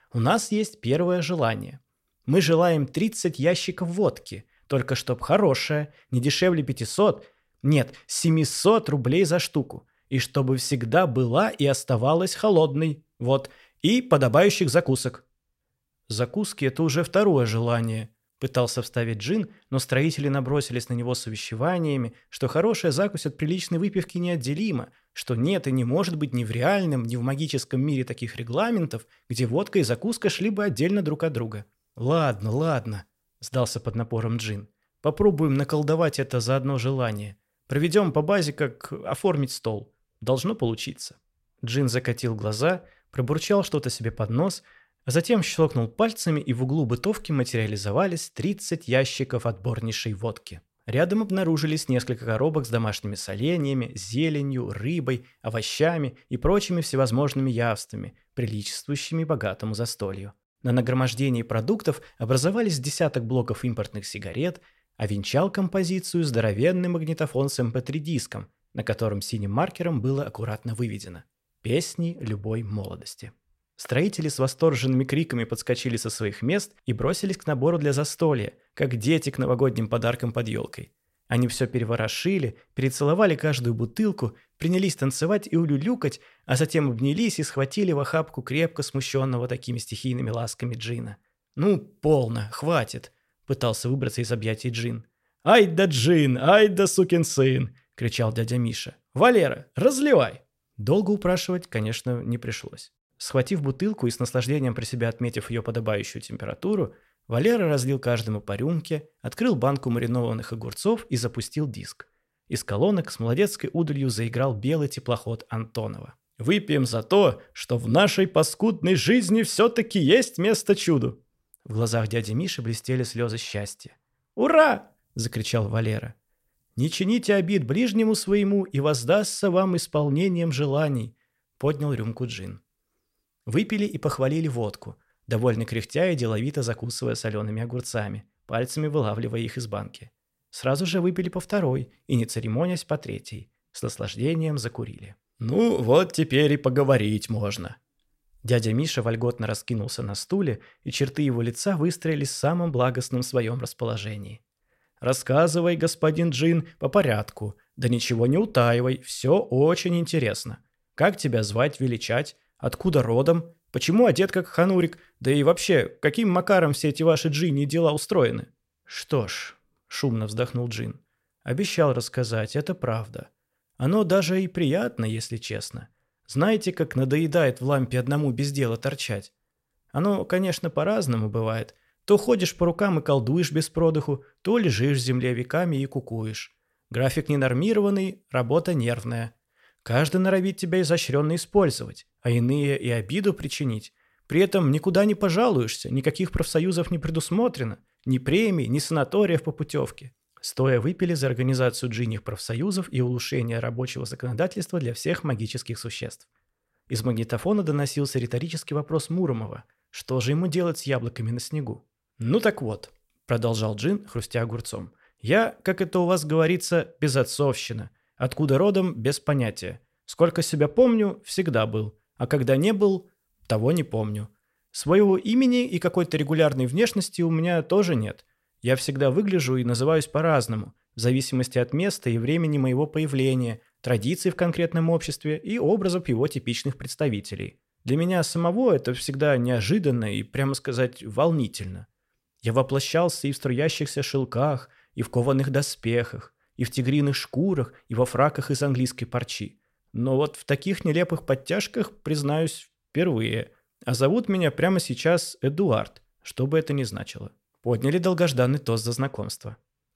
«У нас есть первое желание. Мы желаем 30 ящиков водки, только чтоб хорошая, не дешевле 500... Нет, 700 рублей за штуку. И чтобы всегда была и оставалась холодной. Вот. И подобающих закусок. Закуски – это уже второе желание. Пытался вставить джин, но строители набросились на него совещеваниями, что хорошая закусь от приличной выпивки неотделима, что нет и не может быть ни в реальном, ни в магическом мире таких регламентов, где водка и закуска шли бы отдельно друг от друга. «Ладно, ладно», – сдался под напором джин. «Попробуем наколдовать это за одно желание». Проведем по базе, как оформить стол. Должно получиться». Джин закатил глаза, пробурчал что-то себе под нос, а затем щелкнул пальцами, и в углу бытовки материализовались 30 ящиков отборнейшей водки. Рядом обнаружились несколько коробок с домашними соленьями, зеленью, рыбой, овощами и прочими всевозможными явствами, приличествующими богатому застолью. На нагромождении продуктов образовались десяток блоков импортных сигарет, а венчал композицию здоровенный магнитофон с mp3 диском, на котором синим маркером было аккуратно выведено «Песни любой молодости». Строители с восторженными криками подскочили со своих мест и бросились к набору для застолья, как дети к новогодним подаркам под елкой. Они все переворошили, перецеловали каждую бутылку, принялись танцевать и улюлюкать, а затем обнялись и схватили в охапку крепко смущенного такими стихийными ласками Джина. «Ну, полно, хватит», пытался выбраться из объятий Джин. «Ай да Джин! Ай да сукин сын!» – кричал дядя Миша. «Валера, разливай!» Долго упрашивать, конечно, не пришлось. Схватив бутылку и с наслаждением при себя отметив ее подобающую температуру, Валера разлил каждому по рюмке, открыл банку маринованных огурцов и запустил диск. Из колонок с молодецкой удалью заиграл белый теплоход Антонова. «Выпьем за то, что в нашей паскудной жизни все-таки есть место чуду!» В глазах дяди Миши блестели слезы счастья. «Ура!» – закричал Валера. «Не чините обид ближнему своему, и воздастся вам исполнением желаний», — поднял рюмку джин. Выпили и похвалили водку, довольно кряхтя и деловито закусывая солеными огурцами, пальцами вылавливая их из банки. Сразу же выпили по второй и, не церемонясь, по третьей. С наслаждением закурили. «Ну вот теперь и поговорить можно», Дядя Миша вольготно раскинулся на стуле, и черты его лица выстроились в самом благостном своем расположении. «Рассказывай, господин Джин, по порядку. Да ничего не утаивай, все очень интересно. Как тебя звать, величать? Откуда родом? Почему одет как ханурик? Да и вообще, каким макаром все эти ваши джинни дела устроены?» «Что ж», — шумно вздохнул Джин, — «обещал рассказать, это правда. Оно даже и приятно, если честно». Знаете, как надоедает в лампе одному без дела торчать? Оно, конечно, по-разному бывает. То ходишь по рукам и колдуешь без продыху, то лежишь с землевиками и кукуешь. График ненормированный, работа нервная. Каждый норовит тебя изощренно использовать, а иные и обиду причинить. При этом никуда не пожалуешься, никаких профсоюзов не предусмотрено, ни премий, ни санаториев по путевке стоя выпили за организацию джинних профсоюзов и улучшение рабочего законодательства для всех магических существ. Из магнитофона доносился риторический вопрос Муромова. Что же ему делать с яблоками на снегу? «Ну так вот», – продолжал Джин, хрустя огурцом. «Я, как это у вас говорится, безотцовщина. Откуда родом, без понятия. Сколько себя помню, всегда был. А когда не был, того не помню. Своего имени и какой-то регулярной внешности у меня тоже нет. Я всегда выгляжу и называюсь по-разному, в зависимости от места и времени моего появления, традиций в конкретном обществе и образов его типичных представителей. Для меня самого это всегда неожиданно и, прямо сказать, волнительно. Я воплощался и в струящихся шелках, и в кованых доспехах, и в тигриных шкурах, и во фраках из английской парчи. Но вот в таких нелепых подтяжках, признаюсь, впервые. А зовут меня прямо сейчас Эдуард, что бы это ни значило. Подняли долгожданный тост за знакомство.